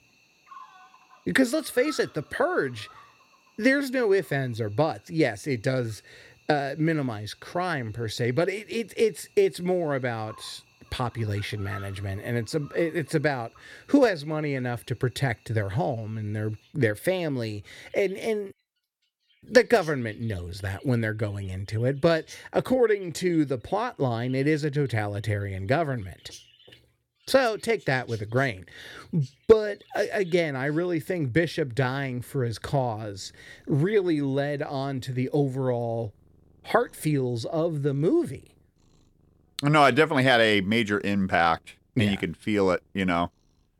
Because let's face it, the purge—there's no if, ends, or buts. Yes, it does uh, minimize crime per se, but it's it, it's it's more about population management, and it's a, it's about who has money enough to protect their home and their their family, and and the government knows that when they're going into it but according to the plot line it is a totalitarian government so take that with a grain but again i really think bishop dying for his cause really led on to the overall heart feels of the movie no it definitely had a major impact and yeah. you can feel it you know